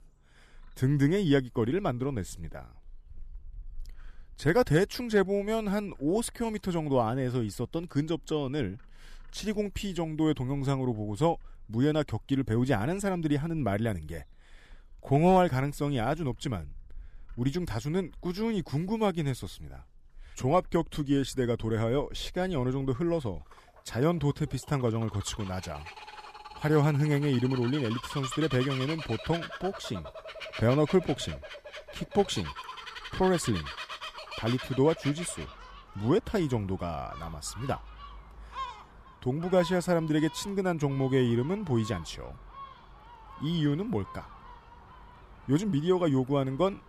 등등의 이야기거리를 만들어냈습니다. 제가 대충 재보면 한 5스퀘어미터 정도 안에서 있었던 근접전을 720p 정도의 동영상으로 보고서 무예나 격기를 배우지 않은 사람들이 하는 말이라는 게 공허할 가능성이 아주 높지만 우리 중 다수는 꾸준히 궁금하긴 했었습니다 종합격투기의 시대가 도래하여 시간이 어느 정도 흘러서 자연 도트 비슷한 과정을 거치고 나자 화려한 흥행에 이름을 올린 엘리트 선수들의 배경에는 보통 복싱, 베어너클 복싱, 킥복싱, 프로레슬링 발리투도와 주지수, 무에타이 정도가 남았습니다. 동북아시아 사람들에게 친근한 종목의 이름은 보이지 않죠. 이 이유는 뭘까? 요즘 미디어가 요구하는